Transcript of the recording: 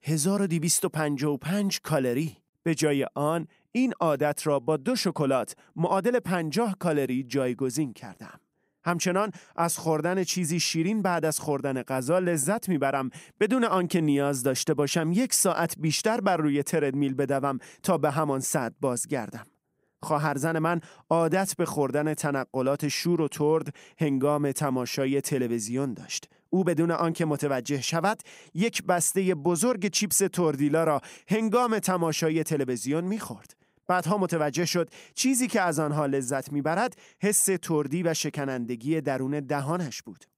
1255 کالری. به جای آن، این عادت را با دو شکلات معادل 50 کالری جایگزین کردم. همچنان از خوردن چیزی شیرین بعد از خوردن غذا لذت میبرم بدون آنکه نیاز داشته باشم یک ساعت بیشتر بر روی ترد میل بدوم تا به همان صد بازگردم خواهرزن من عادت به خوردن تنقلات شور و ترد هنگام تماشای تلویزیون داشت او بدون آنکه متوجه شود یک بسته بزرگ چیپس تردیلا را هنگام تماشای تلویزیون میخورد. بعدها متوجه شد چیزی که از آنها لذت میبرد حس تردی و شکنندگی درون دهانش بود